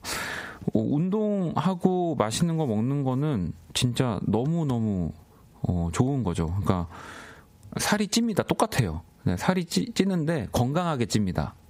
어, 운동하고 맛있는 거 먹는 거는 진짜 너무너무 어, 좋은 거죠 그러니까 살이 찝니다 똑같아요 네, 살이 찌, 찌는데 건강하게 찝니다